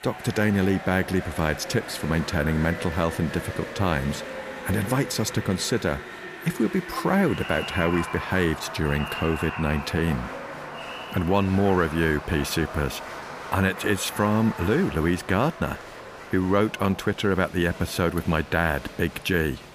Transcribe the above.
Dr. Dana Lee Bagley provides tips for maintaining mental health in difficult times and invites us to consider if we'll be proud about how we've behaved during COVID 19. And one more review, P Supers. And it is from Lou Louise Gardner, who wrote on Twitter about the episode with my dad, Big G.